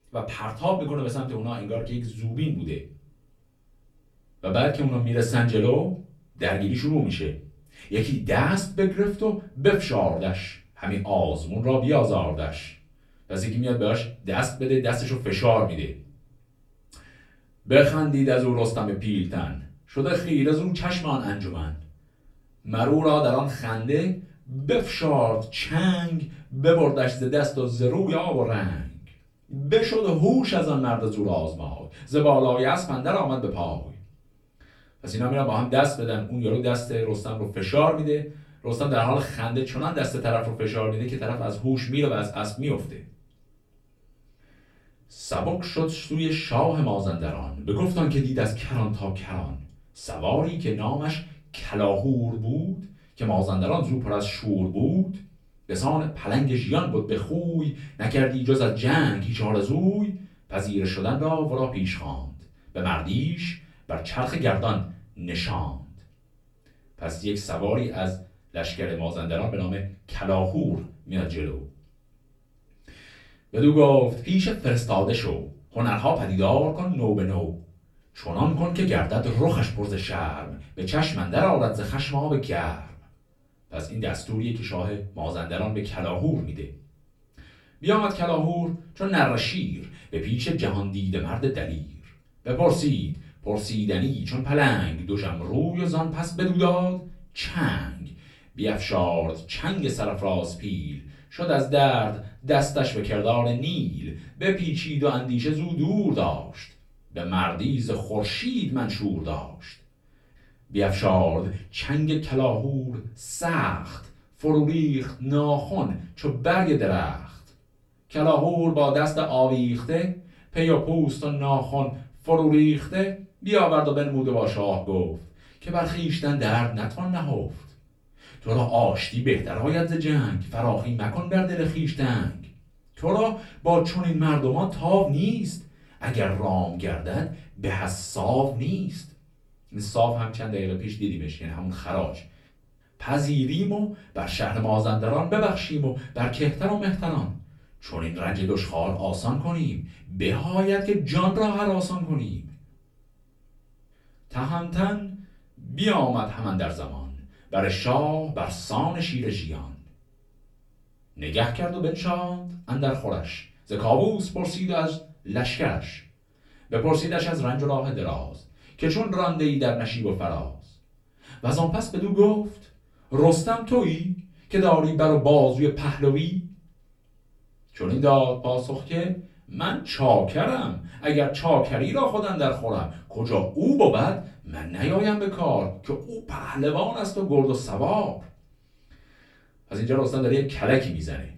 و پرتاب میکنه به سمت اونا انگار که یک زوبین بوده و بعد که اونا میرسن جلو درگیری شروع میشه یکی دست بگرفت و بفشاردش همین آزمون را بیازاردش پس یکی میاد بهش دست بده دستشو فشار میده بخندید از او رستم پیلتن شده خیر از چشمان انجمن مرو را در آن خنده بفشارد چنگ ببردش ز دست و ز روی آب و رنگ بشد هوش از آن مرد زور آزمای ز بالای اسپندر آمد به پای پس اینا میرن با هم دست بدن اون یارو دست رستم رو فشار میده رستم در حال خنده چنان دست طرف رو فشار میده که طرف از هوش میره و از اسب میفته سبک شد سوی شاه مازندران به گفتان که دید از کران تا کران سواری که نامش کلاهور بود که مازندران زوپر پر از شور بود به پلنگ جیان بود به خوی نکردی جز از جنگ هیچ آرزوی پذیر شدن را ورا پیش خواند به مردیش بر چرخ گردان نشاند پس یک سواری از لشکر مازندران به نام کلاهور میاد جلو بدو گفت پیش فرستاده شو هنرها پدیدار کن نو به نو چونان کن که گردد رخش پرز شرم به چشمندر آرد ز خشم آب گرم پس این دستوریه که شاه مازندران به کلاهور میده بیامد کلاهور چون نرشیر به پیش جهان دید مرد دلیر بپرسید پرسیدنی چون پلنگ دو روی و زان پس بدوداد چنگ بیافشارد چنگ سرفراز پیل شد از درد دستش به کردار نیل بپیچید و اندیشه زو دور داشت به مردیز خورشید منشور داشت بیافشارد چنگ کلاهور سخت فروریخت ناخن چو برگ درخت کلاهور با دست آویخته پی و پوست و ناخن فروریخته بیاورد و بنموده با شاه گفت که بر خیشتن درد نتوان نهفت تو را آشتی بهتر آید ز جنگ فراخی مکن بر دل خیشتنگ تو را با چنین مردمان تاو نیست اگر رام گردد به حساب نیست این صاف هم چند دقیقه پیش دیدیمش یعنی همون خراج پذیریم و بر شهر مازندران ببخشیم و بر کهتر و مهتران چون رنج دشخار آسان کنیم بهایت به که جان را هر آسان کنیم تهمتن بیامد همان در زمان بر شاه بر سان شیر جیان نگه کرد و بنشاند اندر خورش ز پرسید و از لشکرش بپرسیدش از رنج و راه دراز که چون رانده ای در نشیب و فراز و از آن پس دو گفت رستم توی که داری بر و بازوی پهلوی چون این داد پاسخ که من چاکرم اگر چاکری را خودم در خورم کجا او بود من نیایم به کار که او پهلوان است و گرد و سوار پس اینجا رستم داره یک کلکی میزنه